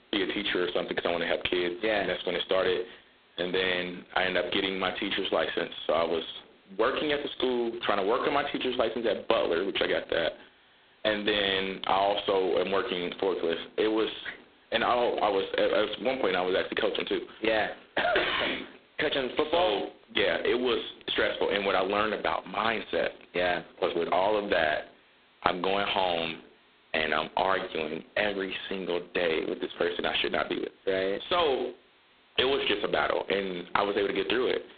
be a teacher or something because i want to help kids yeah. and that's when it started and then i ended up getting my teacher's license so i was Working at the school, trying to work on my teacher's license at Butler, which I got that, and then I also am working forklift. It was, and oh, I, I was at, at one point I was actually coaching too. Yeah, coaching football. So yeah, it was stressful. And what I learned about mindset, yeah, was with all of that, I'm going home, and I'm arguing every single day with this person I should not be with. Right. So it was just a battle, and I was able to get through it.